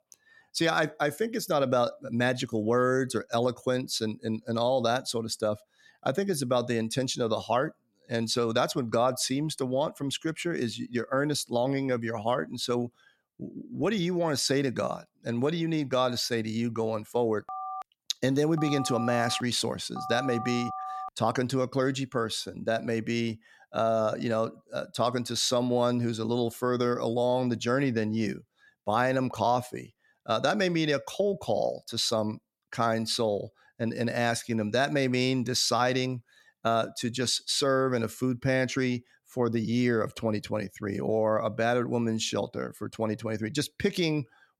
See, I, I think it's not about magical words or eloquence and, and, and all that sort of stuff. I think it's about the intention of the heart, and so that's what God seems to want from Scripture, is your earnest longing of your heart. And so what do you want to say to God? And what do you need God to say to you going forward? And then we begin to amass resources. That may be talking to a clergy person, that may be, uh, you know, uh, talking to someone who's a little further along the journey than you, buying them coffee. Uh, that may mean a cold call to some kind soul and, and asking them. That may mean deciding uh, to just serve in a food pantry for the year of 2023 or a battered woman's shelter for 2023. Just picking